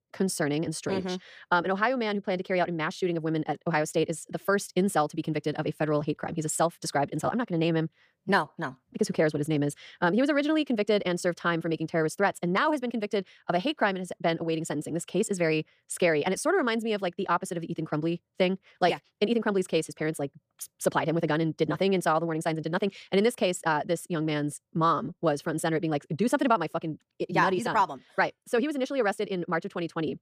concerning and strange. Mm-hmm. Um, an Ohio man who planned to carry out a mass shooting of women at Ohio State is the first incel to be convicted of a federal hate crime. He's a self-described incel. I'm not going to name him. No, no. Because who cares what his name is? Um, he was originally convicted and served time for making terrorist threats, and now has been convicted of a hate crime and has been awaiting sentencing. This case is very scary, and it sort of reminds me of like the opposite of the Ethan Crumbly thing. Like yeah. in Ethan Crumbly's case, his parents like s- supplied him with a gun and did nothing, and saw all the warning signs and did nothing. And in this case, uh, this young man's mom was front and center at being like, "Do something about my fucking." It, yeah, nutty he's son. a problem, right? So he was initially arrested in March of